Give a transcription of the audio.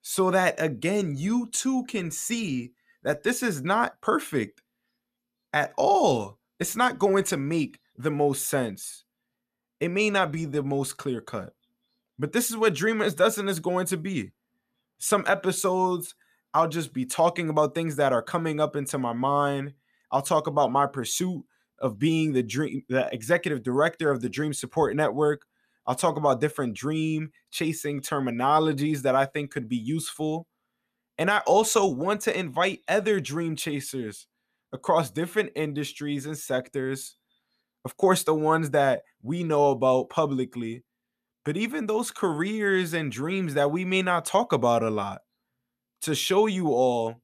So that again, you too can see that this is not perfect at all. It's not going to make the most sense, it may not be the most clear cut. But this is what Dreamers Dustin is going to be. Some episodes I'll just be talking about things that are coming up into my mind. I'll talk about my pursuit of being the dream the executive director of the Dream Support Network. I'll talk about different dream chasing terminologies that I think could be useful. And I also want to invite other dream chasers across different industries and sectors. Of course, the ones that we know about publicly. But even those careers and dreams that we may not talk about a lot to show you all